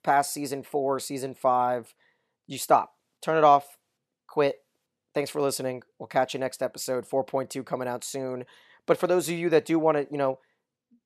past season 4, season 5, you stop. Turn it off. Quit. Thanks for listening. We'll catch you next episode 4.2 coming out soon. But for those of you that do want to, you know,